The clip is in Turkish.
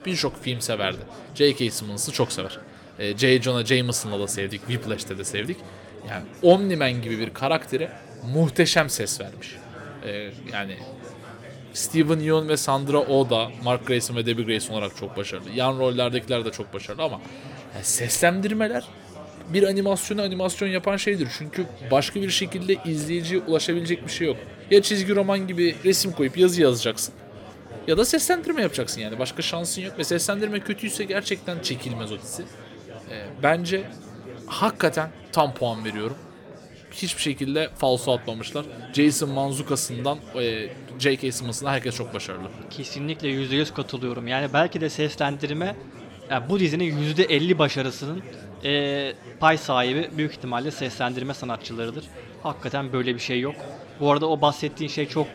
Birçok film severdi. J.K. Simmons'ı çok sever. E, J. Jonah Jameson'la da sevdik. Whiplash'te de sevdik. Yani Omni-Man gibi bir karaktere muhteşem ses vermiş. E, yani... Steven Yeun ve Sandra Oh da Mark Grayson ve Debbie Grayson olarak çok başarılı. Yan rollerdekiler de çok başarılı ama yani seslendirmeler bir animasyonu animasyon yapan şeydir. Çünkü başka bir şekilde izleyiciye ulaşabilecek bir şey yok. Ya çizgi roman gibi resim koyup yazı yazacaksın ya da seslendirme yapacaksın yani. Başka şansın yok ve seslendirme kötüyse gerçekten çekilmez o dizi. E, bence hakikaten tam puan veriyorum. Hiçbir şekilde falso atmamışlar. Jason Manzuka'sından J.K. Simmons'ından herkes çok başarılı. Kesinlikle %100 katılıyorum. Yani belki de seslendirme, yani bu dizinin %50 başarısının ee, pay sahibi büyük ihtimalle seslendirme sanatçılarıdır. Hakikaten böyle bir şey yok. Bu arada o bahsettiğin şey çok